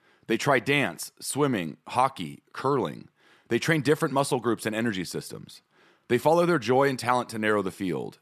They try dance, swimming, hockey, curling, they train different muscle groups and energy systems. They follow their joy and talent to narrow the field.